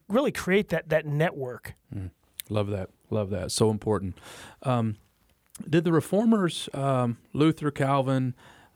really create that that network. Mm-hmm. love that love that so important. Um, did the reformers um, Luther Calvin?